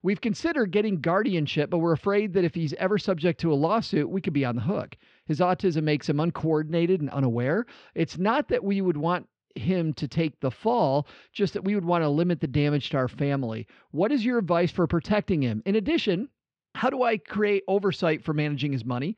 We've considered getting guardianship, but we're afraid that if he's ever subject to a lawsuit, we could be on the hook. His autism makes him uncoordinated and unaware. It's not that we would want him to take the fall, just that we would want to limit the damage to our family. What is your advice for protecting him? In addition, how do I create oversight for managing his money?